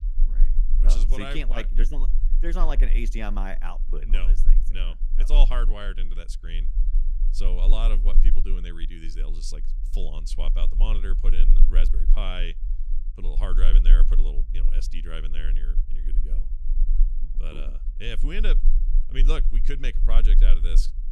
right which uh, is what so you i can't like there's not there's not like an hdmi output no on those things yeah. no oh. it's all hardwired into that screen so a lot of what people do when they redo these they'll just like full-on swap out the monitor put in raspberry pi put a little hard drive in there put a little you know sd drive in there and you're and you're good to go oh, but cool. uh yeah, if we end up i mean look we could make a project out of this